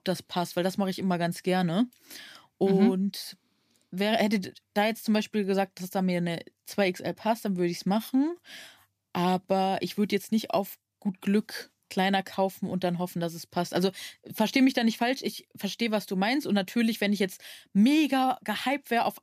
das passt, weil das mache ich immer ganz gerne. Und mhm. wer hätte da jetzt zum Beispiel gesagt, dass da mir eine 2XL passt, dann würde ich es machen. Aber ich würde jetzt nicht auf gut Glück. Kleiner kaufen und dann hoffen, dass es passt. Also, verstehe mich da nicht falsch. Ich verstehe, was du meinst. Und natürlich, wenn ich jetzt mega gehyped wäre auf